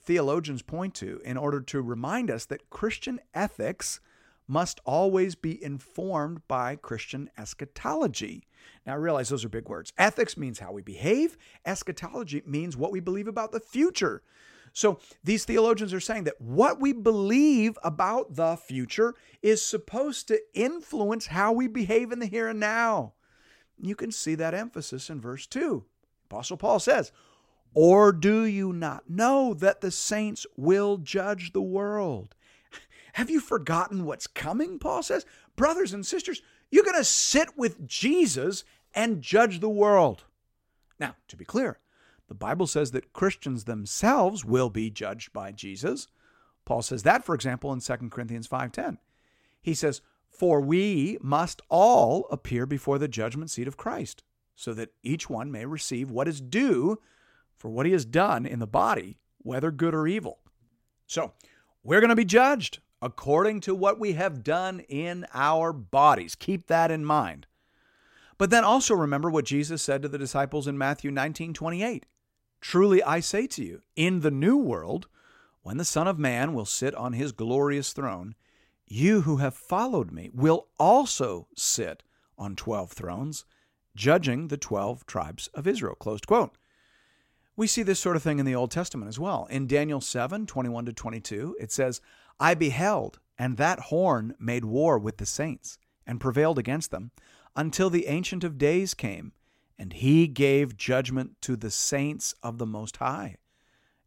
theologians point to in order to remind us that Christian ethics must always be informed by Christian eschatology. Now, I realize those are big words. Ethics means how we behave, eschatology means what we believe about the future. So, these theologians are saying that what we believe about the future is supposed to influence how we behave in the here and now. You can see that emphasis in verse 2. Apostle Paul says, Or do you not know that the saints will judge the world? Have you forgotten what's coming? Paul says, Brothers and sisters, you're going to sit with Jesus and judge the world. Now, to be clear, the Bible says that Christians themselves will be judged by Jesus. Paul says that for example in 2 Corinthians 5:10. He says, "For we must all appear before the judgment seat of Christ, so that each one may receive what is due for what he has done in the body, whether good or evil." So, we're going to be judged according to what we have done in our bodies. Keep that in mind. But then also remember what Jesus said to the disciples in Matthew 19:28. Truly I say to you, in the new world, when the Son of Man will sit on his glorious throne, you who have followed me will also sit on twelve thrones, judging the twelve tribes of Israel. Closed quote. We see this sort of thing in the Old Testament as well. In Daniel 7 21 to 22, it says, I beheld, and that horn made war with the saints and prevailed against them until the Ancient of Days came. And he gave judgment to the saints of the Most High.